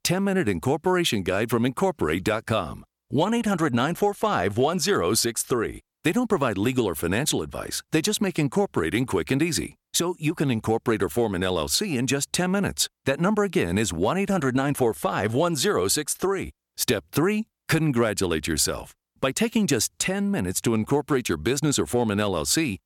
10 minute incorporation guide from incorporate.com 1 800 945 1063. They don't provide legal or financial advice. They just make incorporating quick and easy. So you can incorporate or form an LLC in just 10 minutes. That number again is 1 800 945 1063. Step 3 Congratulate yourself. By taking just 10 minutes to incorporate your business or form an LLC,